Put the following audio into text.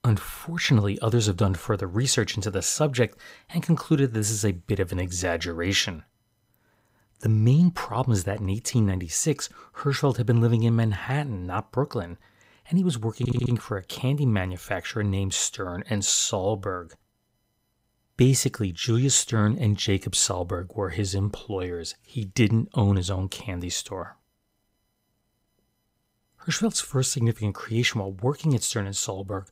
Unfortunately, others have done further research into the subject and concluded this is a bit of an exaggeration. The main problem is that in 1896 Hirschfeld had been living in Manhattan, not Brooklyn, and he was working for a candy manufacturer named Stern and Saalberg. Basically, Julius Stern and Jacob Salberg were his employers. He didn't own his own candy store. Hirschfeld's first significant creation while working at Stern and Solberg